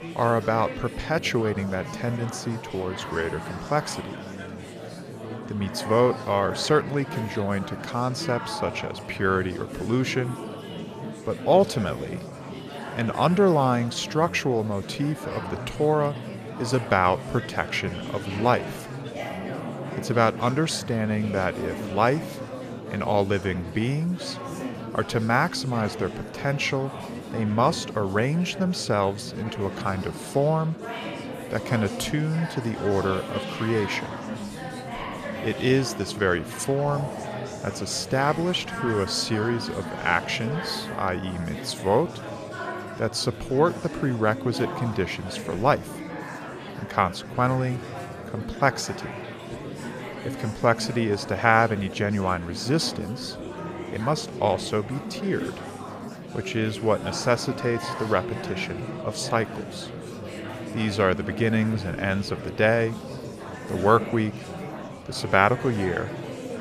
are about perpetuating that tendency towards greater complexity. The mitzvot are certainly conjoined to concepts such as purity or pollution, but ultimately, an underlying structural motif of the Torah is about protection of life. It's about understanding that if life and all living beings are to maximize their potential, they must arrange themselves into a kind of form that can attune to the order of creation. It is this very form that's established through a series of actions, i.e., mitzvot that support the prerequisite conditions for life and consequently complexity if complexity is to have any genuine resistance it must also be tiered which is what necessitates the repetition of cycles these are the beginnings and ends of the day the work week the sabbatical year